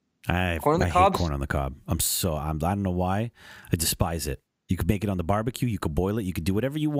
I, corn on I the hate cobs? corn on the cob I'm so I'm, I don't know why I despise it you could make it on the barbecue you could boil it you could do whatever you